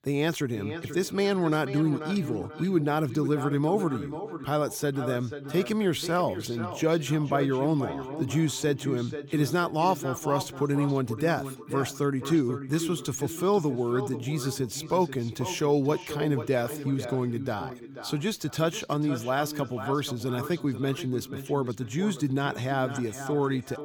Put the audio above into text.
They answered him, If this man were not doing evil, we would not have delivered him over to you. Pilate said to them, Take him yourselves and judge him by your own law. The Jews said to him, It is not lawful for us to put anyone to death. Verse 32, This was to fulfill the word that Jesus had spoken to show what kind of death he was going to die. So, just to touch on these last couple verses, and I think we've mentioned this before, but the Jews did not have the authority to